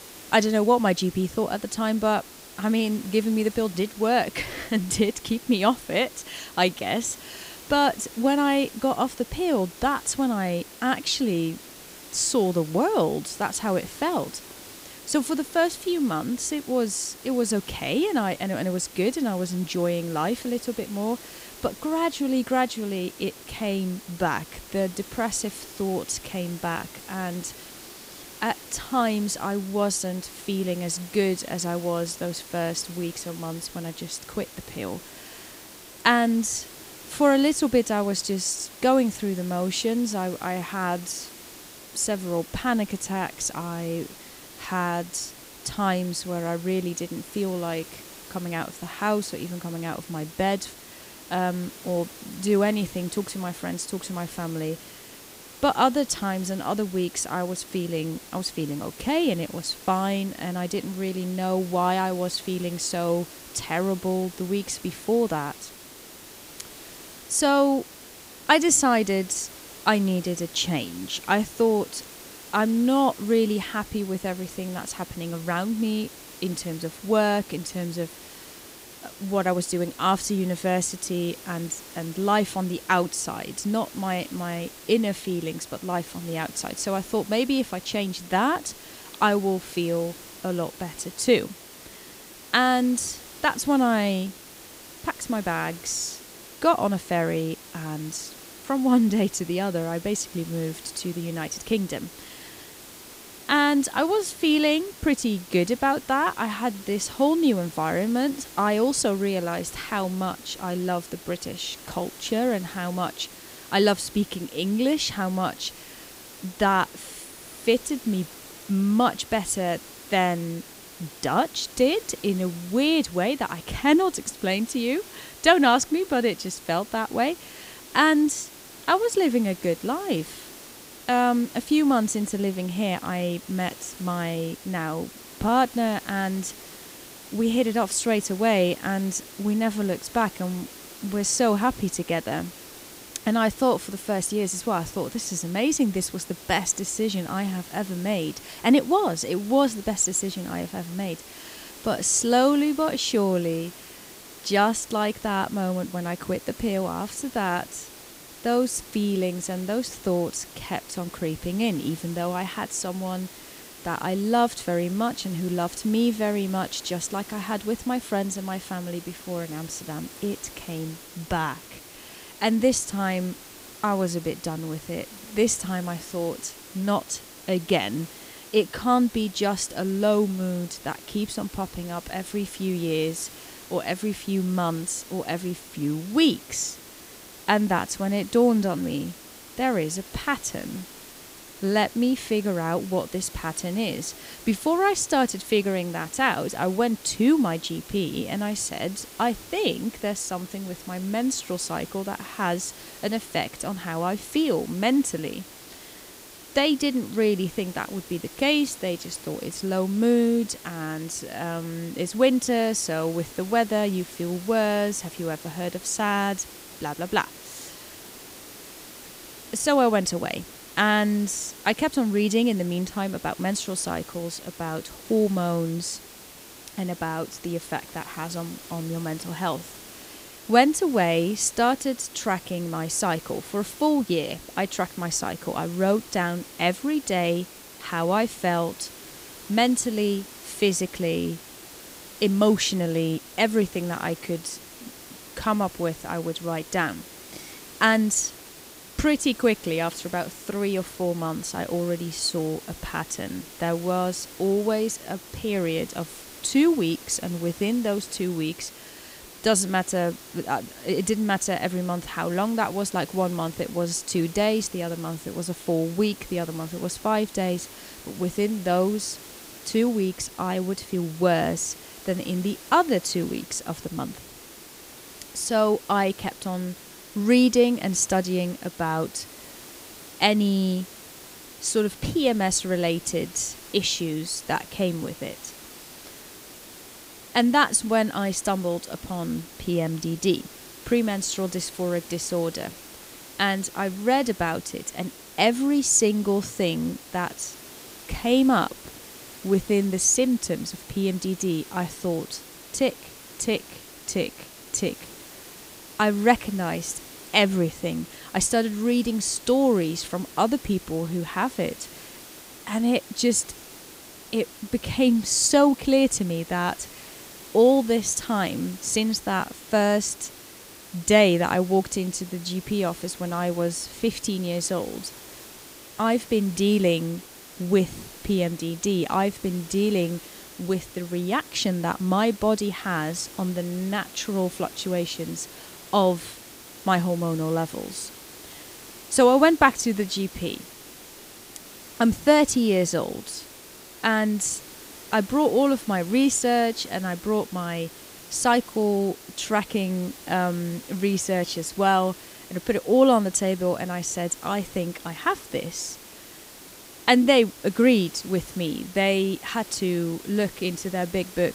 I don't know what my GP thought at the time, but. I mean giving me the pill did work and did keep me off it I guess but when I got off the pill that's when I actually saw the world that's how it felt so for the first few months it was it was okay and I and it was good and I was enjoying life a little bit more but gradually gradually it came back the depressive thoughts came back and at times, I wasn't feeling as good as I was those first weeks or months when I just quit the pill. And for a little bit, I was just going through the motions. I, I had several panic attacks. I had times where I really didn't feel like coming out of the house or even coming out of my bed um, or do anything talk to my friends, talk to my family but other times and other weeks i was feeling i was feeling okay and it was fine and i didn't really know why i was feeling so terrible the weeks before that so i decided i needed a change i thought i'm not really happy with everything that's happening around me in terms of work in terms of what I was doing after university and and life on the outside, not my my inner feelings but life on the outside, so I thought maybe if I change that, I will feel a lot better too and that's when I packed my bags, got on a ferry, and from one day to the other, I basically moved to the United Kingdom. And I was feeling pretty good about that. I had this whole new environment. I also realized how much I love the British culture and how much I love speaking English, how much that fitted me much better than Dutch did in a weird way that I cannot explain to you. Don't ask me, but it just felt that way. And I was living a good life. Um, a few months into living here, I met my now partner and we hit it off straight away and we never looked back and we're so happy together. And I thought for the first years as well, I thought, this is amazing. This was the best decision I have ever made. And it was, it was the best decision I have ever made. But slowly but surely, just like that moment when I quit the pill after that, those feelings and those thoughts kept on creeping in, even though I had someone that I loved very much and who loved me very much, just like I had with my friends and my family before in Amsterdam. It came back. And this time I was a bit done with it. This time I thought, not again. It can't be just a low mood that keeps on popping up every few years or every few months or every few weeks. And that's when it dawned on me, there is a pattern. Let me figure out what this pattern is. Before I started figuring that out, I went to my GP and I said, I think there's something with my menstrual cycle that has an effect on how I feel mentally. They didn't really think that would be the case. They just thought it's low mood and um, it's winter. So with the weather, you feel worse. Have you ever heard of sad? Blah, blah, blah. So I went away and I kept on reading in the meantime about menstrual cycles, about hormones, and about the effect that has on, on your mental health. Went away, started tracking my cycle. For a full year, I tracked my cycle. I wrote down every day how I felt mentally, physically, emotionally, everything that I could. Come up with, I would write down, and pretty quickly after about three or four months, I already saw a pattern. There was always a period of two weeks, and within those two weeks, doesn't matter. It didn't matter every month how long that was. Like one month it was two days, the other month it was a four week, the other month it was five days. But within those two weeks, I would feel worse than in the other two weeks of the month. So, I kept on reading and studying about any sort of PMS related issues that came with it. And that's when I stumbled upon PMDD, premenstrual dysphoric disorder. And I read about it, and every single thing that came up within the symptoms of PMDD, I thought tick, tick, tick, tick. I recognized everything I started reading stories from other people who have it and it just it became so clear to me that all this time since that first day that I walked into the GP office when I was 15 years old I've been dealing with PMDD I've been dealing with the reaction that my body has on the natural fluctuations of my hormonal levels. So I went back to the GP. I'm 30 years old and I brought all of my research and I brought my cycle tracking um, research as well. And I put it all on the table and I said, I think I have this. And they agreed with me. They had to look into their big